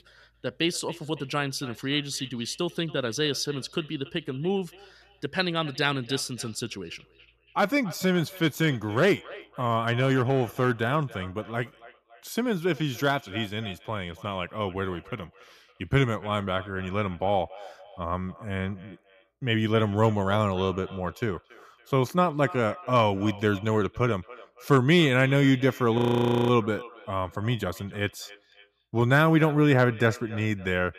that, based off of what the Giants did in free agency, do we still think that Isaiah Simmons could be the pick and move, depending on the down and distance and situation? I think Simmons fits in great. Uh, I know your whole third down thing, but like Simmons, if he's drafted, he's in. He's playing. It's not like oh, where do we put him? You put him at linebacker and you let him ball, um, and maybe you let him roam around a little bit more too. So it's not like a oh, we, there's nowhere to put him. For me, and I know you differ a little bit. Uh, For me, Justin, it's well now we don't really have a desperate need there,